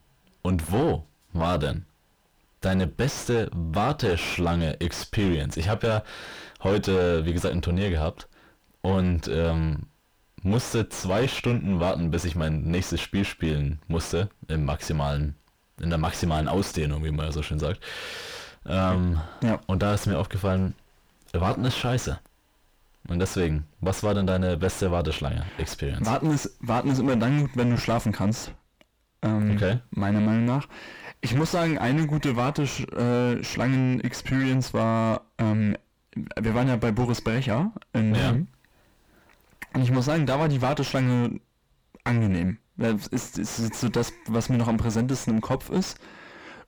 und wo war denn deine beste Warteschlange-Experience? Ich habe ja heute, wie gesagt, ein Turnier gehabt und ähm, musste zwei Stunden warten, bis ich mein nächstes Spiel spielen musste, im maximalen, in der maximalen Ausdehnung, wie man ja so schön sagt. Ähm, ja. Und da ist mir aufgefallen, warten ist scheiße. Und deswegen, was war denn deine beste Warteschlange-Experience? Warten ist, warten ist immer dann gut, wenn du schlafen kannst, ähm, okay. meiner Meinung nach. Ich muss sagen, eine gute warteschlangen äh, experience war, ähm, wir waren ja bei Boris Brecher in ja. Und ich muss sagen, da war die Warteschlange angenehm. Das ist, ist so das, was mir noch am präsentesten im Kopf ist.